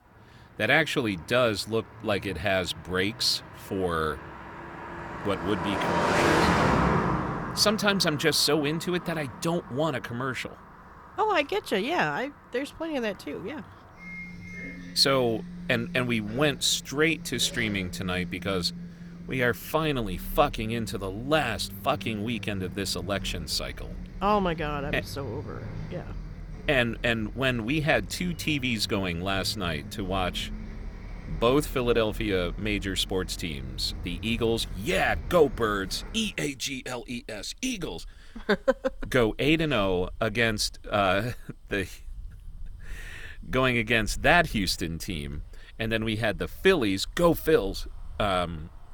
that actually does look like it has breaks for what would be commercials, sometimes I'm just so into it that I don't want a commercial. Oh, I get you. yeah. I there's plenty of that too. yeah so and and we went straight to streaming tonight because we are finally fucking into the last fucking weekend of this election cycle, oh my God. I'm and, so over. It. yeah and And when we had two TVs going last night to watch, both Philadelphia major sports teams, the Eagles, yeah, go Birds, E A G L E S, Eagles, Eagles go eight and zero against uh, the going against that Houston team, and then we had the Phillies, go Phils, um,